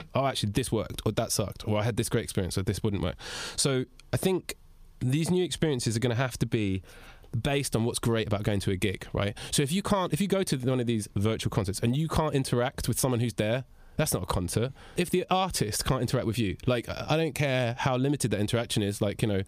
"Oh, actually, this worked," or "That sucked," or "I had this great experience," or "This wouldn't work." So I think these new experiences are going to have to be based on what's great about going to a gig, right? So if you can't, if you go to one of these virtual concerts and you can't interact with someone who's there that's not a concert if the artist can't interact with you like i don't care how limited that interaction is like you know